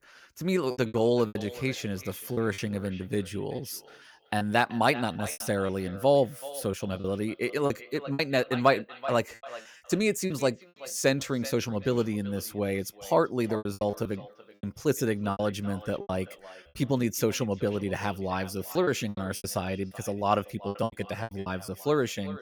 to me the goal of education is the flourishing of individuals and that might not necessarily involve social mobility it, it, like it might not ne- invite like to me it seems like centering social mobility in this way it's partly the result of a implicit acknowledgement that like people need social mobility to have lives of flourishing in our society because a lot of people don't get to have lives of flourishing